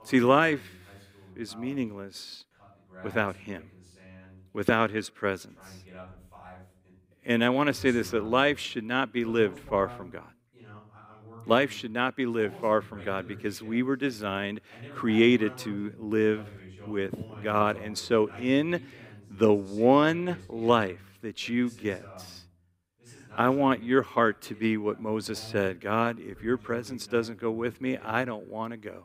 See, life is meaningless without Him, without His presence. And I want to say this that life should not be lived far from God. Life should not be lived far from God because we were designed, created to live with God. And so, in the one life that you get, I want your heart to be what Moses said God, if your presence doesn't go with me, I don't want to go.